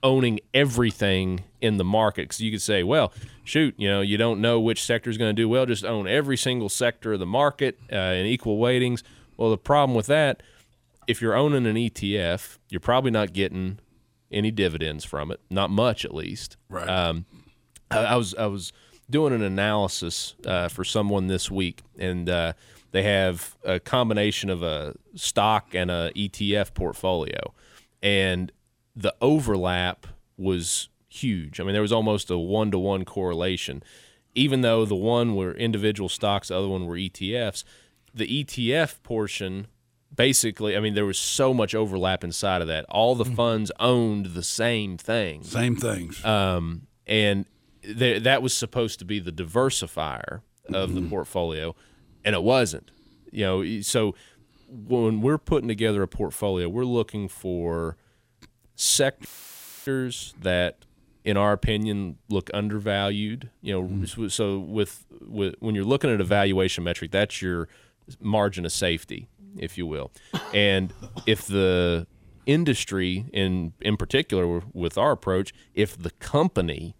owning everything in the market cuz you could say well shoot you know you don't know which sector is going to do well just own every single sector of the market uh, in equal weightings well the problem with that if you're owning an ETF you're probably not getting any dividends from it not much at least right. um i was i was doing an analysis uh, for someone this week and uh they have a combination of a stock and an ETF portfolio. And the overlap was huge. I mean, there was almost a one to one correlation. Even though the one were individual stocks, the other one were ETFs, the ETF portion basically, I mean, there was so much overlap inside of that. All the funds owned the same thing, same things. Um, and th- that was supposed to be the diversifier of mm-hmm. the portfolio and it wasn't. You know, so when we're putting together a portfolio, we're looking for sectors that in our opinion look undervalued. You know, mm-hmm. so with, with when you're looking at a valuation metric, that's your margin of safety, if you will. And if the industry in in particular with our approach, if the company,